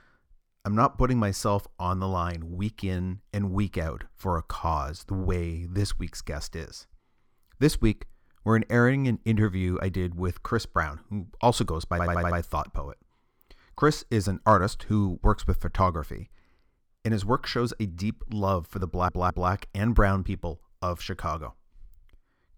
I'm not putting myself on the line week in and week out for a cause the way this week's guest is. This week, we're in airing an interview I did with Chris Brown, who also goes by Thought Poet. Chris is an artist who works with photography, and his work shows a deep love for the Black and Brown people of Chicago.